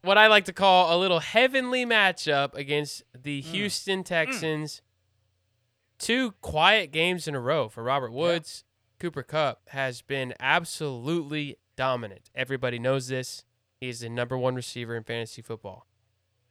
what I like to call a little heavenly matchup against the mm. Houston Texans. Mm. Two quiet games in a row for Robert Woods. Yeah. Cooper Cup has been absolutely dominant. Everybody knows this. He's the number one receiver in fantasy football.